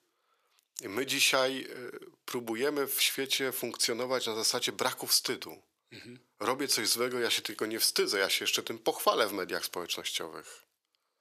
I my dzisiaj próbujemy w świecie funkcjonować na zasadzie braku wstydu. Mhm. Robię coś złego, ja się tylko nie wstydzę, ja się jeszcze tym pochwalę w mediach społecznościowych.